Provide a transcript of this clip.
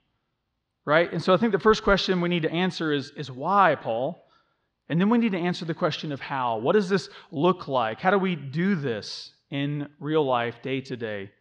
right and so i think the first question we need to answer is, is why paul and then we need to answer the question of how what does this look like how do we do this in real life day to day